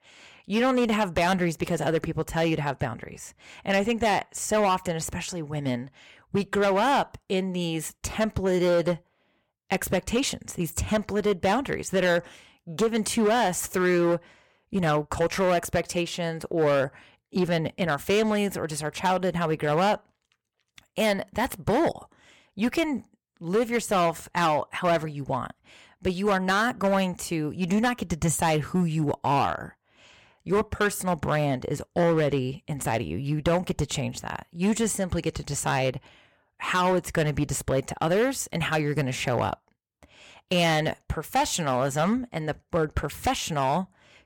you don't need to have boundaries because other people tell you to have boundaries. and i think that so often, especially women, we grow up in these templated expectations, these templated boundaries that are given to us through, you know, cultural expectations or even in our families or just our childhood, how we grow up. And that's bull. You can live yourself out however you want, but you are not going to, you do not get to decide who you are. Your personal brand is already inside of you. You don't get to change that. You just simply get to decide how it's going to be displayed to others and how you're going to show up. And professionalism and the word professional